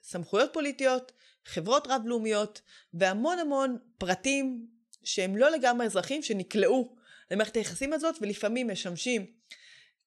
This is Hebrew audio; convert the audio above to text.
סמכויות פוליטיות, חברות רב-לאומיות, והמון המון פרטים שהם לא לגמרי אזרחים שנקלעו למערכת היחסים הזאת ולפעמים משמשים.